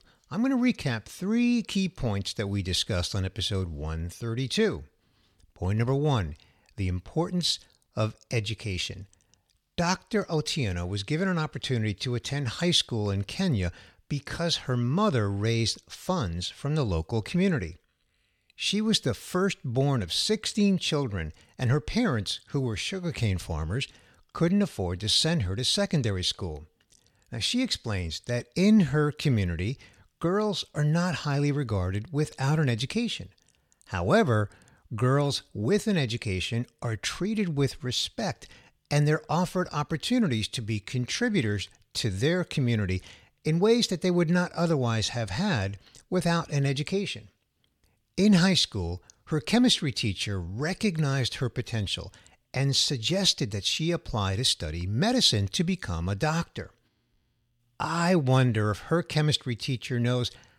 I'm going to recap three key points that we discussed on episode 132. Point number one the importance of education. Dr. Otieno was given an opportunity to attend high school in Kenya. Because her mother raised funds from the local community, she was the firstborn of sixteen children, and her parents, who were sugarcane farmers, couldn't afford to send her to secondary school. Now, she explains that in her community, girls are not highly regarded without an education. However, girls with an education are treated with respect, and they're offered opportunities to be contributors to their community. In ways that they would not otherwise have had without an education. In high school, her chemistry teacher recognized her potential and suggested that she apply to study medicine to become a doctor. I wonder if her chemistry teacher knows